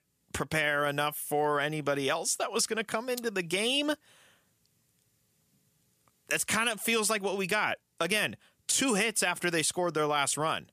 Prepare enough for anybody else that was going to come into the game. That's kind of feels like what we got. Again, two hits after they scored their last run